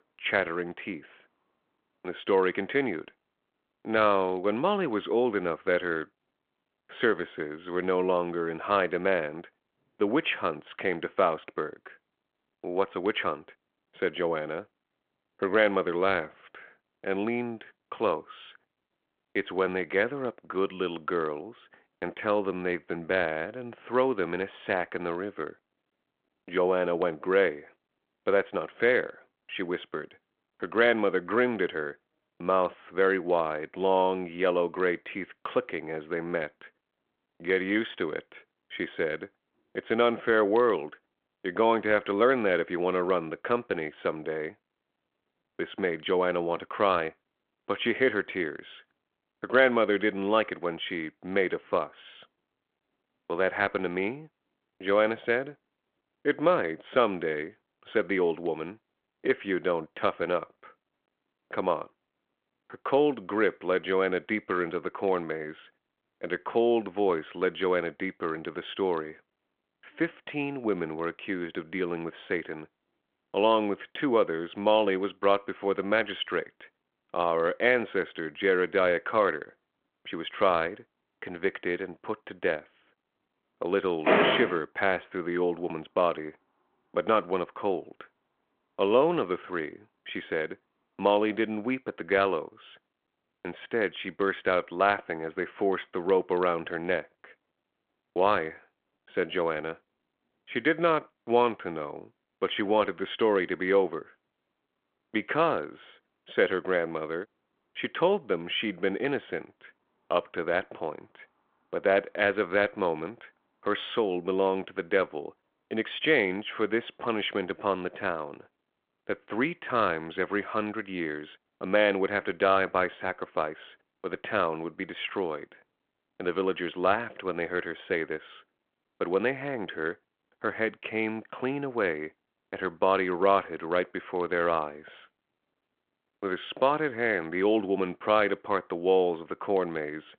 chattering teeth the story continued now when molly was old enough that her services were no longer in high demand the witch hunts came to faustburg what's a witch hunt said joanna her grandmother laughed and leaned close it's when they gather up good little girls and tell them they've been bad and throw them in a sack in the river joanna went gray but that's not fair she whispered her grandmother grinned at her mouth very wide long yellow gray teeth clicking as they met Get used to it," she said. "It's an unfair world. You're going to have to learn that if you want to run the company someday." This made Joanna want to cry, but she hid her tears. Her grandmother didn't like it when she made a fuss. "Will that happen to me?" Joanna said. "It might some day," said the old woman. "If you don't toughen up." Come on. Her cold grip led Joanna deeper into the corn maze. And a cold voice led Joanna deeper into the story. Fifteen women were accused of dealing with Satan. Along with two others, Molly was brought before the magistrate, our ancestor Jerediah Carter. She was tried, convicted, and put to death. A little shiver passed through the old woman's body, but not one of cold. Alone of the three, she said, Molly didn't weep at the gallows. Instead she burst out laughing as they forced the rope around her neck. Why? said Joanna. She did not want to know, but she wanted the story to be over. Because, said her grandmother, she told them she'd been innocent up to that point, but that as of that moment her soul belonged to the devil in exchange for this punishment upon the town, that three times every hundred years a man would have to die by sacrifice, or the town would be destroyed. And the villagers laughed when they heard her say this, but when they hanged her, her head came clean away and her body rotted right before their eyes. With a spotted hand the old woman pried apart the walls of the corn maze